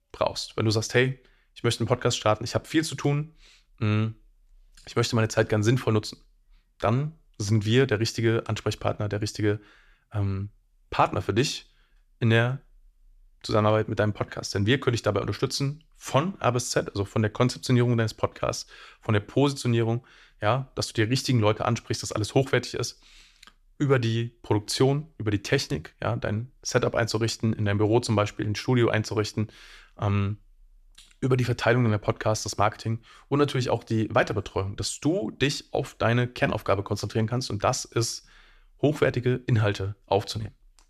brauchst, wenn du sagst, hey, ich möchte einen Podcast starten, ich habe viel zu tun, ich möchte meine Zeit ganz sinnvoll nutzen, dann sind wir der richtige Ansprechpartner, der richtige Partner für dich in der Zusammenarbeit mit deinem Podcast. Denn wir können dich dabei unterstützen von A bis Z, also von der Konzeptionierung deines Podcasts, von der Positionierung, ja, dass du die richtigen Leute ansprichst, dass alles hochwertig ist, über die Produktion, über die Technik, ja, dein Setup einzurichten in deinem Büro zum Beispiel, ein Studio einzurichten, ähm, über die Verteilung deiner Podcasts, das Marketing und natürlich auch die Weiterbetreuung, dass du dich auf deine Kernaufgabe konzentrieren kannst und das ist Hochwertige Inhalte aufzunehmen